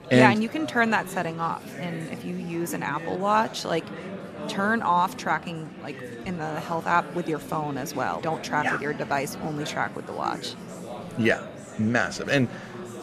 and you can turn that setting off. And if you use an Apple Watch, like turn off tracking, like in the health app with your phone as well. Don't track with your device, only track with the watch. Yeah, massive. And